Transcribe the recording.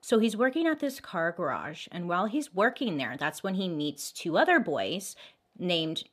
So he's working at this car garage, and while he's working there, that's when he meets two other boys. Named